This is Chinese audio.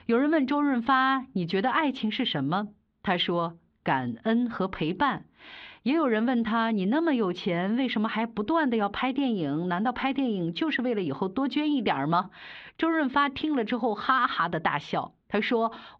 有人问周润发：“你觉得爱情是什么？”他说。感恩和陪伴，也有人问他：“你那么有钱，为什么还不断的要拍电影？难道拍电影就是为了以后多捐一点吗？”周润发听了之后哈哈的大笑，他说